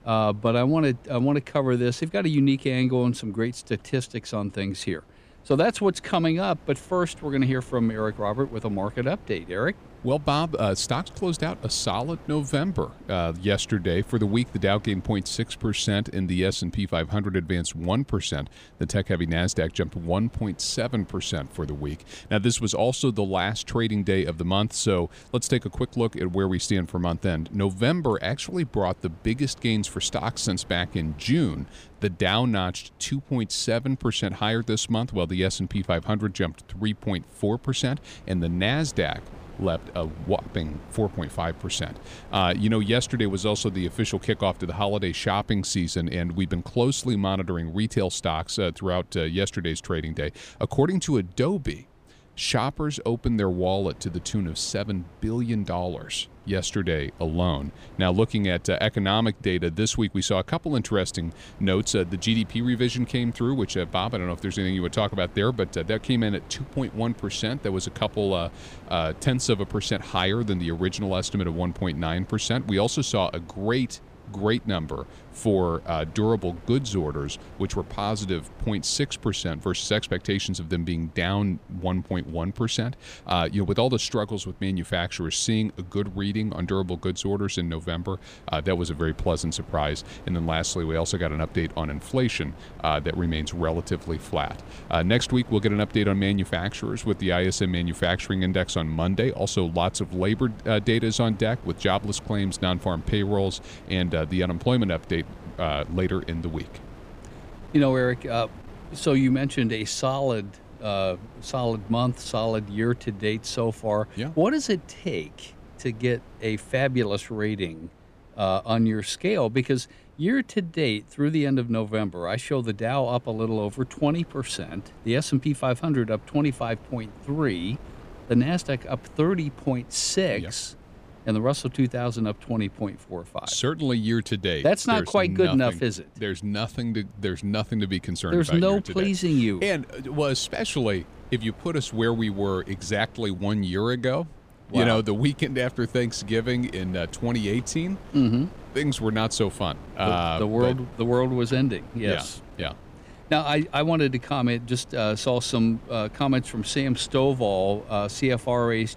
but I want to I want to cover this. They've got a unique angle and some great statistics on things here. So that's what's coming up. But first, we're going to hear from Eric Robert with a market update. Eric, well, Bob, uh, stocks closed out a solid November uh, yesterday for the week. The Dow gained 0.6 percent, and the S and P 500 advanced one percent. The tech-heavy Nasdaq jumped 1.7 percent for the week. Now, this was also the last trading day of the month, so let's take a quick look at where we stand for month end. November actually brought the biggest gains for stocks since back in June. The Dow notched 2.7 percent higher this month. Well. The S&P 500 jumped 3.4 percent, and the Nasdaq leapt a whopping 4.5 percent. Uh, you know, yesterday was also the official kickoff to the holiday shopping season, and we've been closely monitoring retail stocks uh, throughout uh, yesterday's trading day. According to Adobe. Shoppers opened their wallet to the tune of $7 billion yesterday alone. Now, looking at uh, economic data this week, we saw a couple interesting notes. Uh, the GDP revision came through, which, uh, Bob, I don't know if there's anything you would talk about there, but uh, that came in at 2.1%. That was a couple uh, uh, tenths of a percent higher than the original estimate of 1.9%. We also saw a great Great number for uh, durable goods orders, which were positive 0.6% versus expectations of them being down 1.1%. Uh, you know, With all the struggles with manufacturers, seeing a good reading on durable goods orders in November, uh, that was a very pleasant surprise. And then lastly, we also got an update on inflation uh, that remains relatively flat. Uh, next week, we'll get an update on manufacturers with the ISM Manufacturing Index on Monday. Also, lots of labor uh, data is on deck with jobless claims, non farm payrolls, and the unemployment update uh, later in the week. You know, Eric. Uh, so you mentioned a solid, uh, solid month, solid year to date so far. Yeah. What does it take to get a fabulous rating uh, on your scale? Because year to date, through the end of November, I show the Dow up a little over twenty percent, the S and P five hundred up twenty five point three, the Nasdaq up thirty point six. And the Russell two thousand up twenty point four five. Certainly, year to date. That's not quite good nothing, enough, is it? There's nothing to there's nothing to be concerned there's about. There's no pleasing date. you, and well, especially if you put us where we were exactly one year ago. Wow. You know, the weekend after Thanksgiving in uh, twenty eighteen, mm-hmm. things were not so fun. The, uh, the world, but, the world was ending. Yes, yeah, yeah. Now, I I wanted to comment. Just uh, saw some uh, comments from Sam Stovall, uh, C.F.R.A.'s